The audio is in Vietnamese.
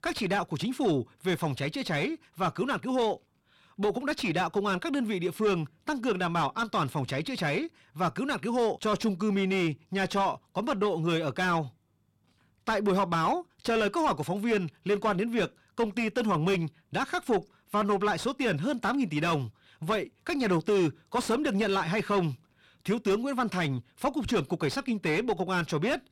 các chỉ đạo của chính phủ về phòng cháy chữa cháy và cứu nạn cứu hộ. Bộ cũng đã chỉ đạo công an các đơn vị địa phương tăng cường đảm bảo an toàn phòng cháy chữa cháy và cứu nạn cứu hộ cho chung cư mini, nhà trọ có mật độ người ở cao. Tại buổi họp báo, trả lời câu hỏi của phóng viên liên quan đến việc công ty Tân Hoàng Minh đã khắc phục và nộp lại số tiền hơn 8.000 tỷ đồng, vậy các nhà đầu tư có sớm được nhận lại hay không? Thiếu tướng Nguyễn Văn Thành, Phó cục trưởng Cục Cảnh sát kinh tế Bộ Công an cho biết